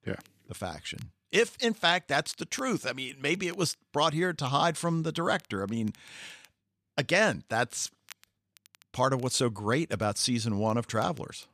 yeah. the faction? If in fact that's the truth, I mean, maybe it was brought here to hide from the director. I mean, again, that's part of what's so great about season one of Travelers.